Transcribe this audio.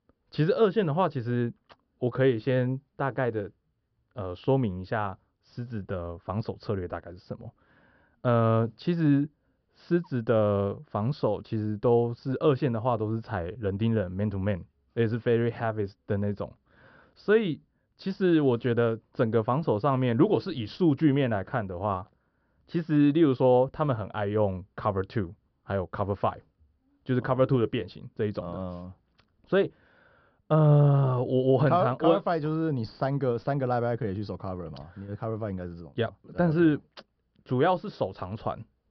。其实二线的话，其实我可以先大概的呃说明一下狮子的防守策略大概是什么。呃，其实狮子的防守其实都是二线的话都是踩人盯人 man to man，也是 very heavy 的那种，所以。其实我觉得整个防守上面，如果是以数据面来看的话，其实例如说他们很爱用 cover two，还有 cover five，就是 cover two 的变形这一种的。所以，呃，我我很常 cover five，就是你三个三个来 I 可以去守 cover 吗？你的 cover five 应该是这种。呀，但是主要是守长传